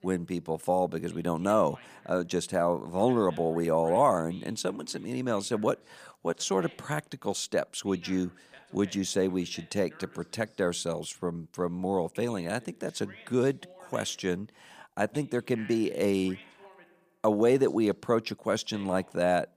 when people fall because we don't know uh, just how vulnerable we all are. And, and someone sent me an email and said, "What what sort of practical steps would you would you say we should take to protect ourselves from from moral failing?" And I think that's a good question. I think there can be a a way that we approach a question like that